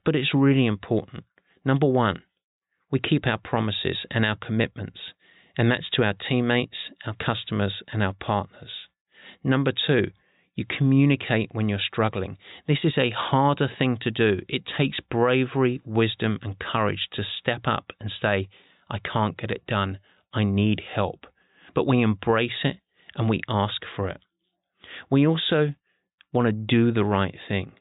but it's really important. Number one, we keep our promises and our commitments, and that's to our teammates, our customers, and our partners. Number two, you communicate when you're struggling. This is a harder thing to do. It takes bravery, wisdom, and courage to step up and say, I can't get it done. I need help. But we embrace it and we ask for it. We also want to do the right thing.